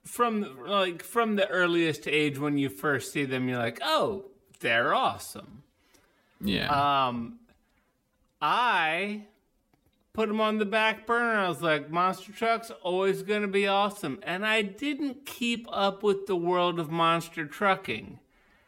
from like from the earliest age when you first see them. You're like, oh, they're awesome. Yeah. Um, I put them on the back burner. I was like, monster trucks always going to be awesome, and I didn't keep up with the world of monster trucking.